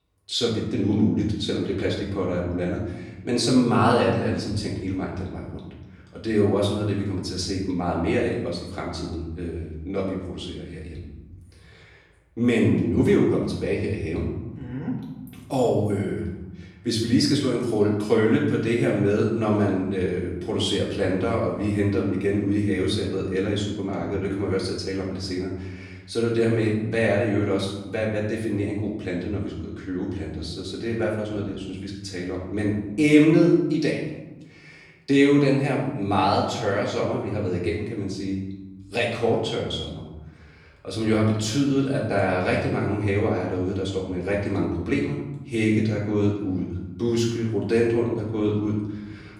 så vidt det nu er muligt, selvom det er plastikpotter og alt muligt andet. Men så meget af det er ligesom tænkt hele vejen den vej rundt. Og det er jo også noget af det, vi kommer til at se meget mere af også i fremtiden, når vi producerer herhjemme. Men nu er vi jo kommet tilbage her i haven. Mm. Og øh hvis vi lige skal slå en krølle på det her med, når man øh, producerer planter, og vi henter dem igen ude i havecentret eller i supermarkedet, og det kommer vi også til at tale om lidt senere, så er det jo det her med, hvad er det i øvrigt også, hvad, hvad definerer en god plante, når vi skal ud og købe planter? Så, så det er i hvert fald også noget af det, jeg synes, vi skal tale om. Men emnet i dag, det er jo den her meget tørre sommer, vi har været igennem, kan man sige, rekordtørre sommer, og som jo har betydet, at der er rigtig mange haveejere derude, der står med rigtig mange problemer, hække, der er gået ud, buske, rhododendron, der er gået ud,